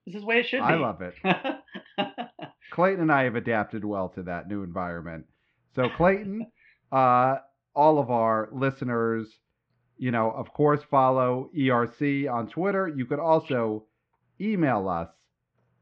this is the way it should I be. I love it. Clayton and I have adapted well to that new environment. So, Clayton, uh, all of our listeners, you know, of course, follow ERC on Twitter. You could also email us.